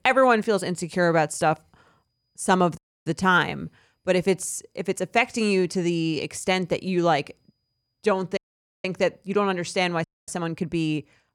everyone feels insecure about stuff some of the time. But if it's if it's affecting you to the extent that you like don't think that you don't understand why someone could be